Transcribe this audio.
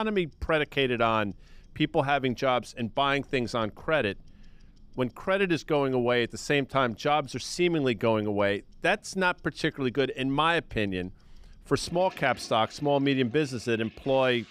predicated on people having jobs and buying things on credit, when credit is going away at the same time jobs are seemingly going away, that's not particularly good in my opinion for small cap stocks, small medium businesses that employ